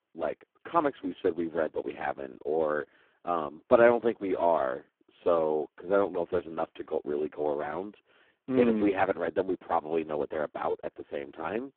like comics we've said we've read but we haven't or um but i don't think we are so, because I don't know if there's enough to go really go around. Mm. And if we haven't read them, we probably know what they're about at the same time.